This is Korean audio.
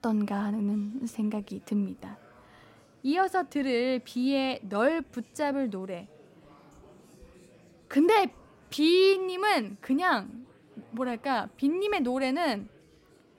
하는 생각이 듭니다. 이어서 들을 비의 널 붙잡을 노래. 근데 비님은 그냥 뭐랄까 비님의 노래는